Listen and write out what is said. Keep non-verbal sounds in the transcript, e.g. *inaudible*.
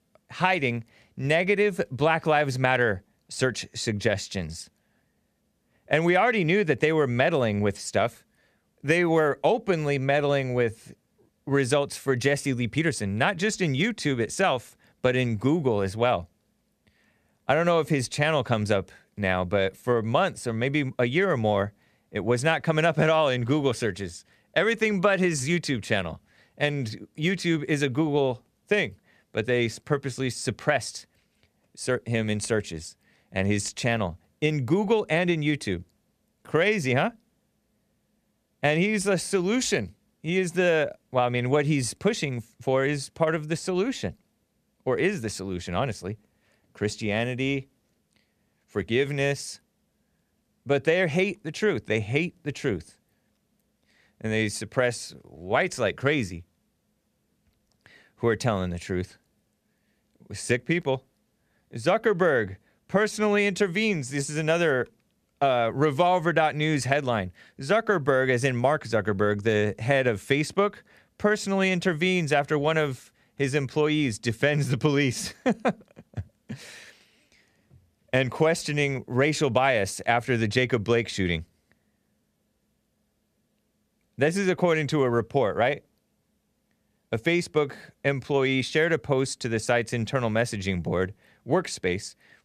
hiding negative black lives matter search suggestions. And we already knew that they were meddling with stuff. They were openly meddling with results for Jesse Lee Peterson, not just in YouTube itself, but in Google as well. I don't know if his channel comes up now, but for months or maybe a year or more, it was not coming up at all in Google searches. Everything but his YouTube channel. And YouTube is a Google thing, but they purposely suppressed ser- him in searches and his channel in Google and in YouTube. Crazy, huh? And he's a solution. He is the, well, I mean, what he's pushing for is part of the solution, or is the solution, honestly. Christianity. Forgiveness. But they hate the truth. They hate the truth. And they suppress whites like crazy who are telling the truth. sick people. Zuckerberg personally intervenes. This is another uh revolver.news headline. Zuckerberg, as in Mark Zuckerberg, the head of Facebook, personally intervenes after one of his employees defends the police. *laughs* And questioning racial bias after the Jacob Blake shooting. This is according to a report, right? A Facebook employee shared a post to the site's internal messaging board, Workspace,